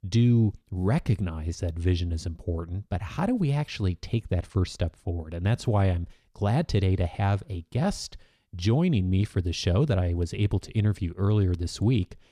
Do recognize that vision is important, but how do we actually take that first step forward? And that's why I'm glad today to have a guest. Joining me for the show that I was able to interview earlier this week.